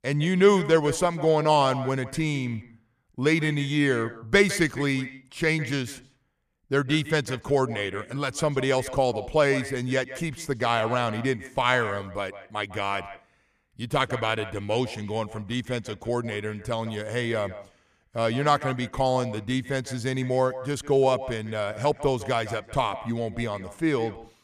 and you knew there was something going on when a team late in the year basically changes their defensive coordinator and lets somebody else call the plays and yet keeps the guy around. He didn't fire him, but my God. You talk about a demotion going from defensive coordinator and telling you, "Hey, uh, uh, you're not going to be calling the defenses anymore. Just go up and uh, help those guys up top. You won't be on the field."